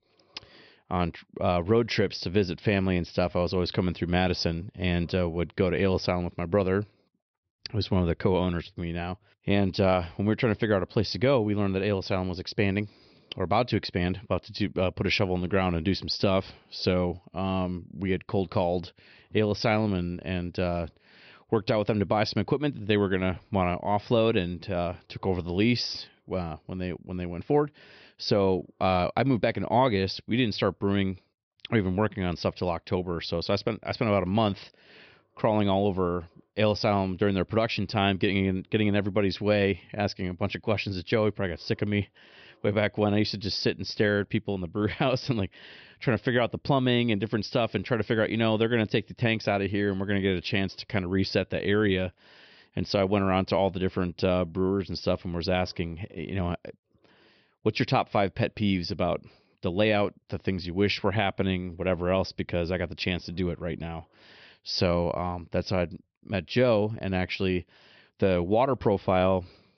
on uh, road trips to visit family and stuff, I was always coming through Madison and uh, would go to Ale Asylum with my brother, who's one of the co owners with me now. And, uh, when we were trying to figure out a place to go, we learned that Ale Asylum was expanding or about to expand, about to do, uh, put a shovel in the ground and do some stuff. So, um, we had cold called Ale Asylum and, and, uh, Worked out with them to buy some equipment that they were gonna want to offload, and uh, took over the lease when they when they went forward. So uh, I moved back in August. We didn't start brewing or even working on stuff till October or so. So I spent I spent about a month. Crawling all over Ale Asylum during their production time, getting in, getting in everybody's way, asking a bunch of questions. At Joey, probably got sick of me. Way back when, I used to just sit and stare at people in the brew house and like trying to figure out the plumbing and different stuff, and try to figure out you know they're going to take the tanks out of here and we're going to get a chance to kind of reset the area. And so I went around to all the different uh, brewers and stuff and was asking you know what's your top five pet peeves about the layout, the things you wish were happening, whatever else because I got the chance to do it right now. So, um, that's how I met Joe. And actually the water profile